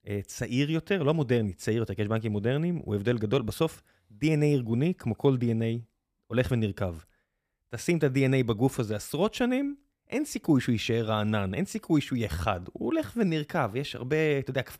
אה, צעיר יותר, לא מודרני, צעיר יותר, כי יש בנקים מודרניים, הוא הבדל גדול. בסוף, DNA ארגוני, כמו כל DNA, הולך ונרכב. תשים את ה-DNA בגוף הזה עשרות שנים, אין סיכוי שהוא יישאר רענן, אין סיכוי שהוא יהיה חד. הוא הולך ונרכב, יש הרבה, אתה יודע,